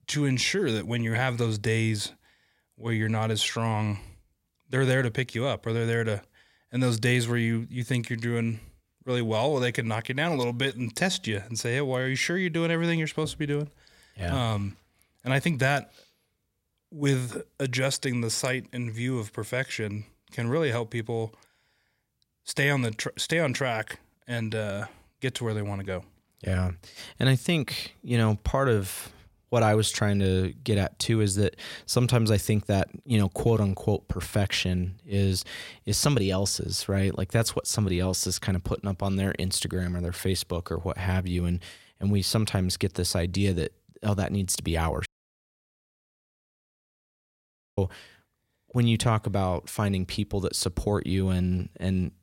to ensure that when you have those days where you're not as strong, they're there to pick you up, or they're there to. And those days where you you think you're doing really well, well, they can knock you down a little bit and test you and say, hey, why well, are you sure you're doing everything you're supposed to be doing? Yeah. Um, and I think that. With adjusting the sight and view of perfection can really help people stay on the tr- stay on track and uh, get to where they want to go. Yeah, and I think you know part of what I was trying to get at too is that sometimes I think that you know quote unquote perfection is is somebody else's right. Like that's what somebody else is kind of putting up on their Instagram or their Facebook or what have you, and and we sometimes get this idea that oh that needs to be ours when you talk about finding people that support you and and